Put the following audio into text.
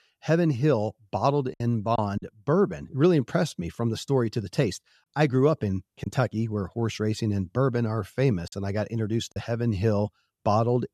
Heaven Hill bottled in Bond bourbon it really impressed me from the story to the taste. I grew up in Kentucky where horse racing and bourbon are famous and I got introduced to Heaven Hill Bottled